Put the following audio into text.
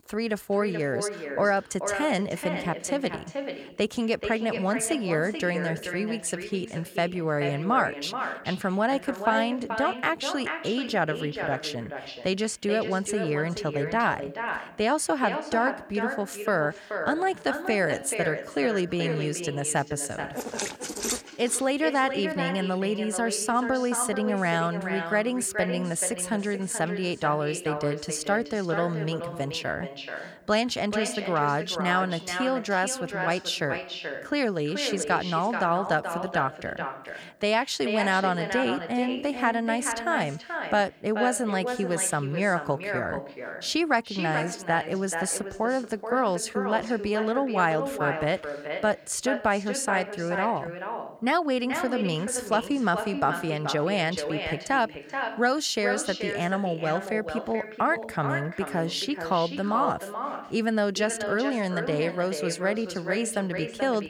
three to four years, or up to 10 if in captivity. They can get pregnant once a year during their three weeks of heat in February and March, and from what I could find, don't actually age out of reproduction. They just do it once a year until they die. They also have dark, beautiful fur, unlike the ferrets that are clearly being used in this episode. It's later that evening and the ladies are somberly sitting around regretting spending the $678 they did to start their little mink venture. Blanche enters the garage now in a teal dress with white shirt. Clearly, she's gotten all dolled up for the doctor. They actually went out on a date and they had a nice time, but it wasn't like he was some miracle cure. She recognized that it was the support of the girls who let her be a little wild for a bit but stood by her side through it all. Now, waiting for the minks, Fluffy, Muffy, Buffy, and Joanne, to be picked up, Rose shares that the animal welfare people aren't coming because she called them off. Even though just earlier in the day Rose was ready to raise them to be killed,